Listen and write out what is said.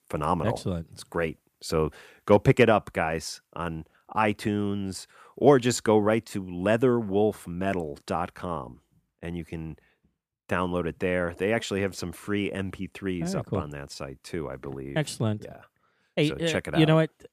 phenomenal excellent. it's great so go pick it up guys on itunes or just go right to leatherwolfmetal.com and you can download it there they actually have some free mp3s right, up cool. on that site too i believe excellent yeah Hey, so, uh, check it you out. You know what?